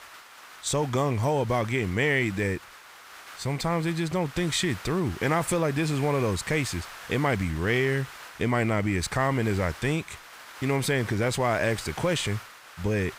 so gung ho about getting married that sometimes they just don't think shit through and i feel like this is one of those cases it might be rare it might not be as common as i think you know what i'm saying because that's why i asked the question but